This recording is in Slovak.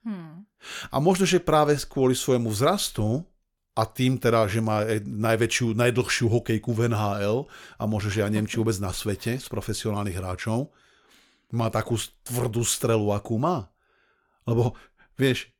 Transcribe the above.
Hmm. A možno, že práve kvôli svojemu vzrastu, a tým teda, že má najväčšiu, najdlhšiu hokejku v NHL a možno že ja nemčiu vôbec na svete z profesionálnych hráčov, má takú tvrdú strelu, akú má. Lebo, vieš,